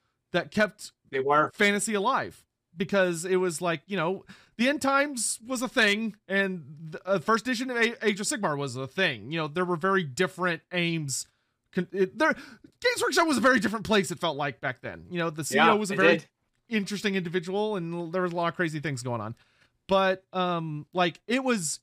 that kept they were fantasy alive because it was like, you know, the end times was a thing and the 1st uh, edition of a- Age of Sigmar was a thing. You know, there were very different aims con- it, there games workshop was a very different place it felt like back then. You know, the CEO yeah, was a very did. Interesting individual, and there was a lot of crazy things going on, but um, like it was,